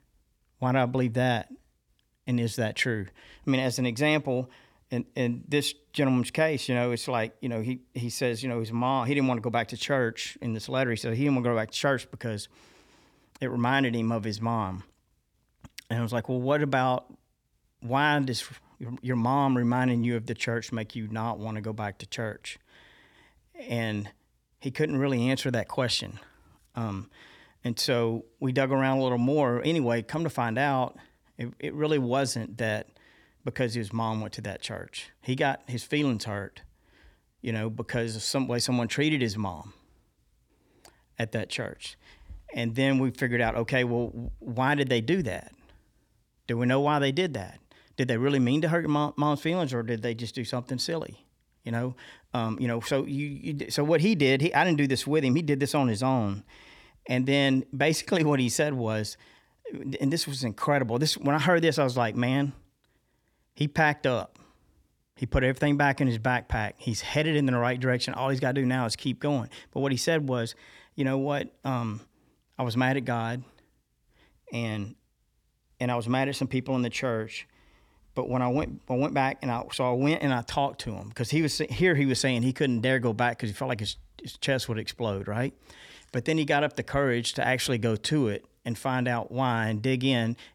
Why do I believe that? And is that true? I mean, as an example. In, in this gentleman's case, you know, it's like, you know, he, he says, you know, his mom, he didn't want to go back to church. in this letter, he said he didn't want to go back to church because it reminded him of his mom. and i was like, well, what about why does your mom reminding you of the church make you not want to go back to church? and he couldn't really answer that question. Um, and so we dug around a little more anyway, come to find out, it, it really wasn't that. Because his mom went to that church, he got his feelings hurt, you know, because of some way someone treated his mom at that church. and then we figured out, okay, well, why did they do that? Do we know why they did that? Did they really mean to hurt your mom, mom's feelings, or did they just do something silly? you know um, you know, so you, you, so what he did, he, I didn't do this with him. he did this on his own, and then basically what he said was, and this was incredible this when I heard this, I was like, man he packed up he put everything back in his backpack he's headed in the right direction all he's got to do now is keep going but what he said was you know what um, i was mad at god and and i was mad at some people in the church but when i went I went back and i so i went and i talked to him because he was here he was saying he couldn't dare go back because he felt like his, his chest would explode right but then he got up the courage to actually go to it and find out why, and dig in,